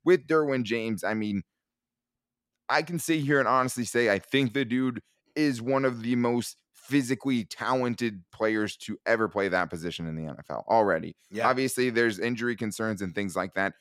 with derwin james i mean i can sit here and honestly say i think the dude is one of the most physically talented players to ever play that position in the nfl already yeah. obviously there's injury concerns and things like that